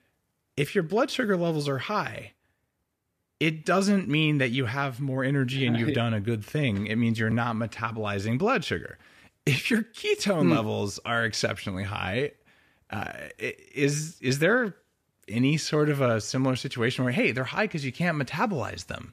If your blood sugar levels are high, it doesn't mean that you have more energy and you've done a good thing it means you're not metabolizing blood sugar if your ketone hmm. levels are exceptionally high uh, is is there any sort of a similar situation where hey they're high because you can't metabolize them